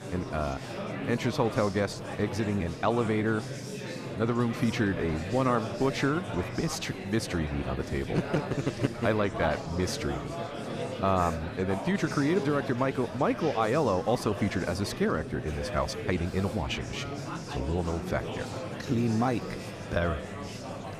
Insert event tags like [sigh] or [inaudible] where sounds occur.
and uh, entrance hotel guests exiting an elevator. Another room featured a one-armed butcher with mystery, mystery meat on the table. [laughs] I like that mystery meat. Um, and then, future creative director Michael Michael Iello also featured as a scare actor in this house, hiding in a washing machine. So, little-known fact there. Clean Mike. Barry.